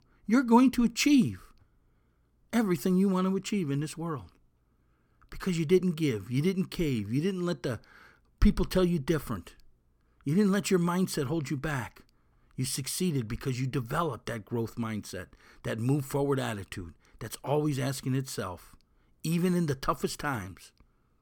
you're going to achieve everything you want to achieve in this world. Because you didn't give, you didn't cave, you didn't let the people tell you different, you didn't let your mindset hold you back. You succeeded because you developed that growth mindset, that move forward attitude that's always asking itself, even in the toughest times,